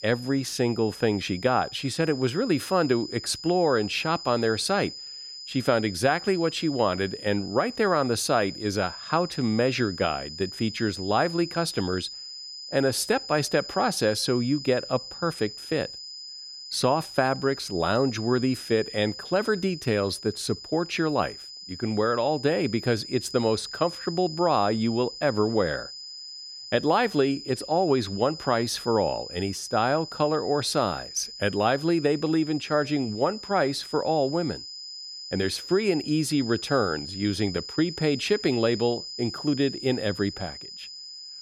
every single thing she got, she said it was really fun to explore and shop on their site. She found exactly what she wanted, and right there on the site is a how to measure guide that features lively customers and a step by step process so you get a perfect fit. Soft fabrics, lounge worthy fit, and clever details that support your life. You can wear it all day because it's the most comfortable bra you will ever wear. At Lively, it's always one price for all, any style, color or size. At Lively, they believe in charging one price for all women. And there's free and easy returns using the prepaid shipping label included in every package.